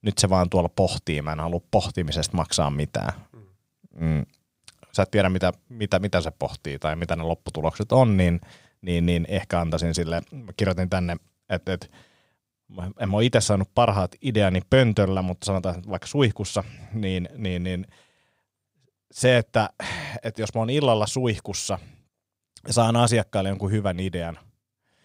nyt se vaan tuolla pohtii, mä en pohtimisesta maksaa mitään. Mm. Sä et tiedä, mitä, mitä, mitä se pohtii tai mitä ne lopputulokset on, niin niin, niin, ehkä antaisin sille, kirjoitin tänne, että, että en mä ole itse saanut parhaat ideani pöntöllä, mutta sanotaan että vaikka suihkussa, niin, niin, niin se, että, että, jos mä oon illalla suihkussa ja saan asiakkaalle jonkun hyvän idean,